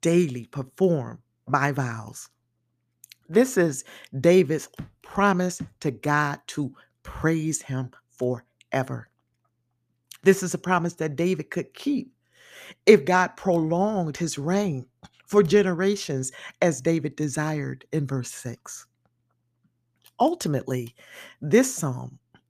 daily perform my vows. This is David's promise to God to praise him forever. This is a promise that David could keep if God prolonged his reign for generations, as David desired in verse six. Ultimately, this psalm,